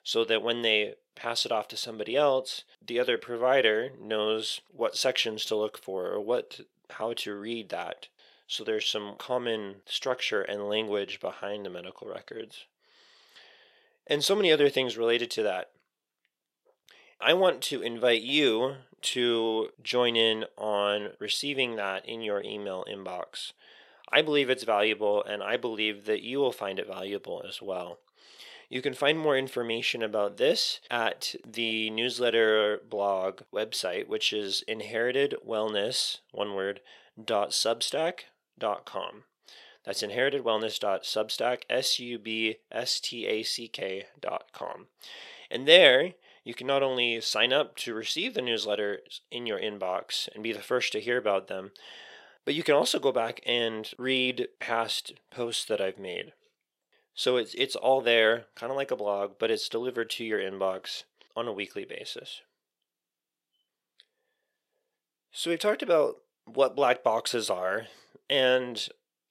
so that when they pass it off to somebody else the other provider knows what sections to look for or what how to read that so there's some common structure and language behind the medical records and so many other things related to that I want to invite you to join in on receiving that in your email inbox I believe it's valuable, and I believe that you will find it valuable as well. You can find more information about this at the newsletter blog website, which is Inherited Wellness One Word dot Substack dot That's Inherited Wellness dot Substack s u b s t a c k dot com, and there you can not only sign up to receive the newsletters in your inbox and be the first to hear about them but you can also go back and read past posts that i've made. So it's it's all there, kind of like a blog, but it's delivered to your inbox on a weekly basis. So we've talked about what black boxes are and